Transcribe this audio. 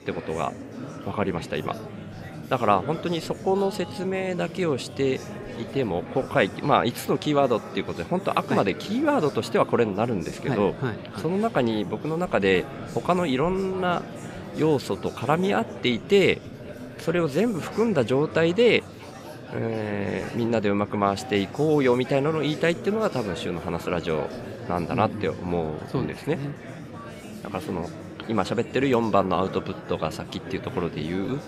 てことが分かりました、今。だから本当にそこの説明だけをしていても、今回、まあ5つのキーワードっていうことで、本当あくまでキーワードとしてはこれになるんですけど、はい、その中に僕の中で他のいろんな要素と絡み合っていて、それを全部含んだ状態で、えー、みんなでうまく回していこうよみたいなのを言いたいっていうのが多分週の話すラジオ。なんだなって思うんですね。うんうん、すねだからその、今喋ってる4番のアウトプットが先っていうところで言う